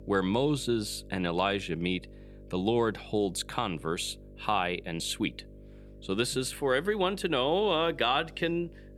where Moses and Elijah meet, the Lord holds converse, high and sweet. So this is for everyone to know: uh, God can,